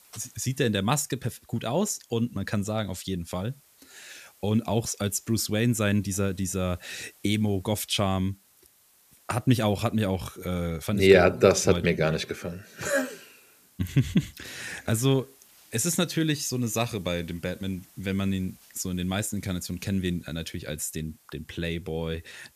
sieht er in der Maske gut aus? Und man kann sagen auf jeden Fall. Und auch als Bruce Wayne sein dieser, dieser emo Goff Charm hat mich auch hat mich auch. Äh, fand ich ja, gut, das hat toll. mir gar nicht gefallen. also, es ist natürlich so eine Sache bei dem Batman, wenn man ihn so in den meisten Inkarnationen kennen, wir ihn natürlich als den, den Playboy,